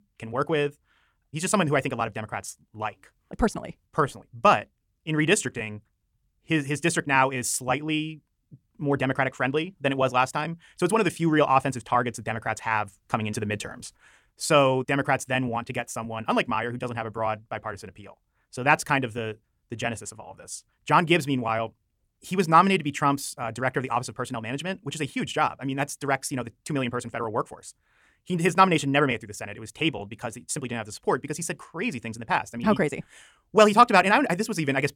can work with. He's just someone who I think a lot of Democrats like, like personally. Personally. But in redistricting, his his district now is slightly more democratic friendly than it was last time. So it's one of the few real offensive targets that Democrats have coming into the midterms. So Democrats then want to get someone unlike Meyer who doesn't have a broad bipartisan appeal. So that's kind of the the genesis of all of this. John Gibbs meanwhile he was nominated to be Trump's uh, director of the Office of Personnel Management which is a huge job. I mean that's directs, you know, the 2 million person federal workforce. His his nomination never made it through the Senate. It was tabled because he simply didn't have the support because he said crazy things in the past. I mean How he, crazy? Well, he talked about and I this was even I guess